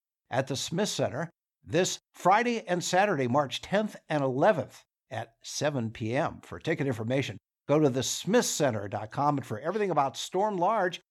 at the Smith Center this Friday and Saturday, March 10th and 11th, at 7 p.m. For ticket information, go to thesmithcenter.com. And for everything about Storm Large,